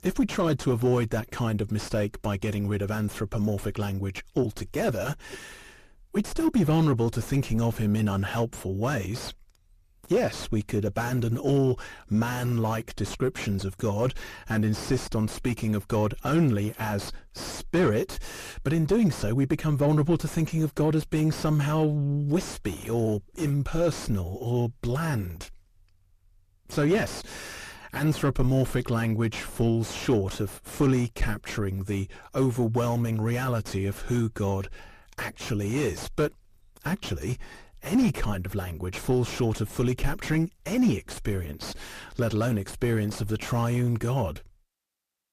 if we tried to avoid that kind of mistake by getting rid of anthropomorphic language altogether, we'd still be vulnerable to thinking of him in unhelpful ways. Yes, we could abandon all man like descriptions of God and insist on speaking of God only as spirit, but in doing so, we become vulnerable to thinking of God as being somehow wispy or impersonal or bland. So, yes, anthropomorphic language falls short of fully capturing the overwhelming reality of who God actually is, but actually, any kind of language falls short of fully capturing any experience, let alone experience of the triune God.